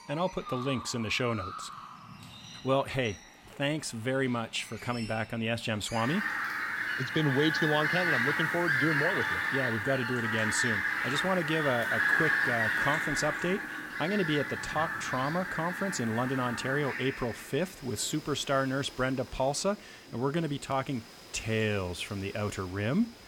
and I'll put the links in the show notes. Well, hey, thanks very much for coming back on the SGM Swami. It's been way too long, Ken, and I'm looking forward to doing more with you. Yeah, we've got to do it again soon. I just want to give a, a quick uh, conference update. I'm going to be at the Talk Trauma Conference in London, Ontario, April 5th, with superstar nurse Brenda Palsa, and we're going to be talking tails from the outer rim.